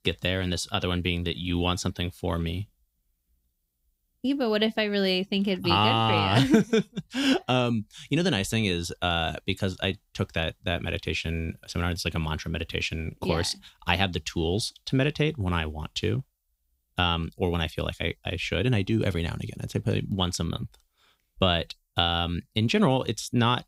get there and this other one being that you want something for me yeah, but what if I really think it'd be ah. good for you? um, you know, the nice thing is uh, because I took that that meditation seminar, it's like a mantra meditation course. Yeah. I have the tools to meditate when I want to um, or when I feel like I, I should. And I do every now and again. I'd say probably once a month. But um, in general, it's not